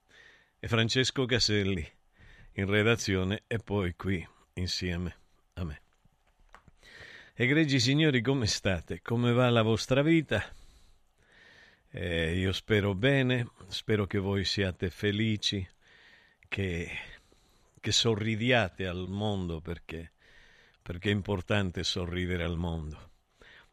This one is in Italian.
e Francesco Caselli in redazione e poi qui insieme a me. Egregi signori, come state? Come va la vostra vita? Eh, io spero bene, spero che voi siate felici, che, che sorridiate al mondo perché, perché è importante sorridere al mondo.